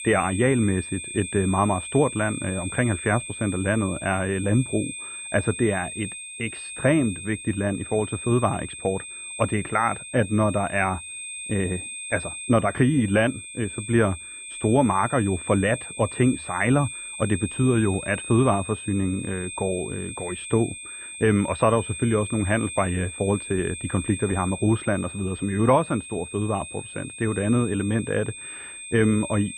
Det er arealmæssigt et øh, meget, meget stort land. Æh, omkring 70 procent af landet er øh, landbrug. Altså det er et ekstremt vigtigt land i forhold til fødevareeksport. Og det er klart, at når der er. Øh, Altså, når der er krig i et land, så bliver store marker jo forladt, og ting sejler, og det betyder jo, at fødevareforsyningen går i stå. Og så er der jo selvfølgelig også nogle handelsbarier i forhold til de konflikter, vi har med Rusland osv., som jo også er en stor fødevareproducent. Det er jo et andet element af det. Og